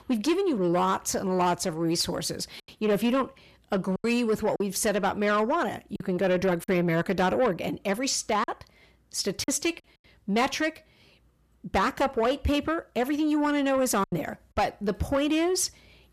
We've given you lots and lots of resources. You know, if you don't agree with what we've said about marijuana, you can go to drugfreeamerica.org and every stat, statistic, metric, backup white paper, everything you want to know is on there. But the point is